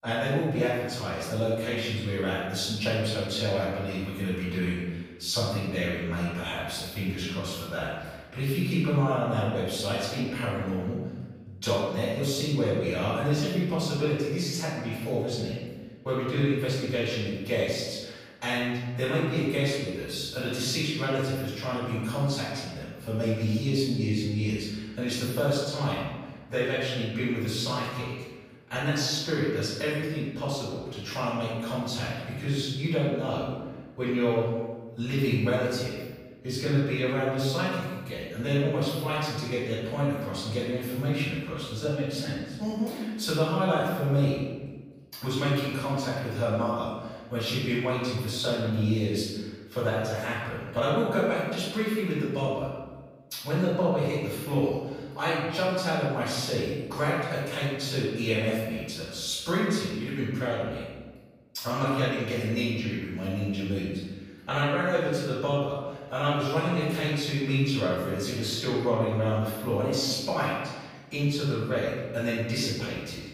and they will be advertised the locations we're at, the St. James Hotel, I believe we're gonna be doing something there in May, perhaps, so fingers crossed for that. But if you keep an eye on our websites, inparanormal.net, you'll see where we are. And there's every possibility this has happened before, isn't it? Where we do an investigation with guests and there may be a guest with us, and a deceased relative has trying to be contacting them for maybe years and years and years, and it's the first time they've actually been with a psychic, and that spirit does everything possible to try and make contact because you don't know when your living relative is going to be around a psychic again, and they're almost fighting to get their point across and get their information across. Does that make sense? Mm-hmm. So the highlight for me. Was making contact with her mother when she'd been waiting for so many years for that to happen. But I will go back just briefly with the bobber. When the bobber hit the floor, I jumped out of my seat, grabbed a K2 EMF meter, sprinted. You'd have been proud of me. I'm lucky I didn't get a injury with my ninja moves. And I ran over to the bobber and I was running a K2 meter over it as it was still rolling around the floor and it spiked into the red and then dissipated.